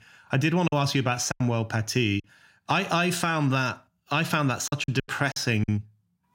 i did want to ask you about samuel paty I, I, I found that such a depressing